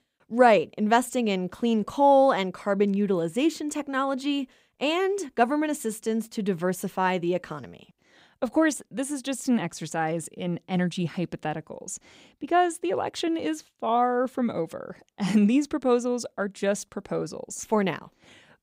Right, investing in clean coal and carbon utilization technology and government assistance to diversify the economy. Of course, this is just an exercise in energy hypotheticals because the election is far from over and these proposals are just proposals for now.